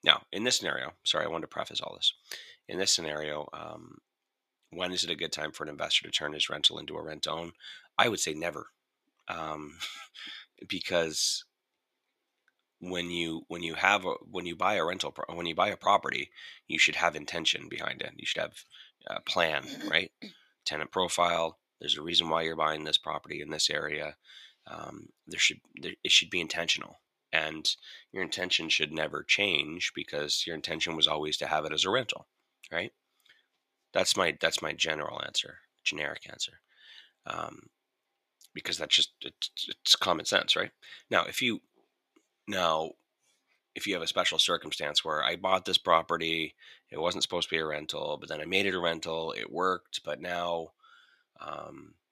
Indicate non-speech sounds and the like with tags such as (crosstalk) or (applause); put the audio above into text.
now, in this scenario, sorry, I wanted to preface all this. In this scenario, um, when is it a good time for an investor to turn his rental into a rent own? I would say never, um, (laughs) because when you when you have a when you buy a rental pro- when you buy a property you should have intention behind it you should have a plan right tenant profile there's a reason why you're buying this property in this area um, there should there, it should be intentional and your intention should never change because your intention was always to have it as a rental right that's my that's my general answer generic answer um, because that's just it's, it's common sense right now if you now, if you have a special circumstance where I bought this property, it wasn't supposed to be a rental, but then I made it a rental, it worked. But now um,